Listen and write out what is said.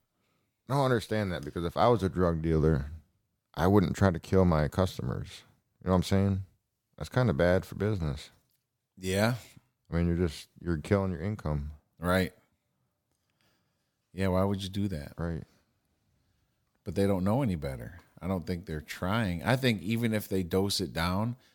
i don't understand that because if i was a drug dealer i wouldn't try to kill my customers you know what i'm saying that's kind of bad for business yeah i mean you're just you're killing your income right yeah why would you do that right but they don't know any better. I don't think they're trying. I think even if they dose it down,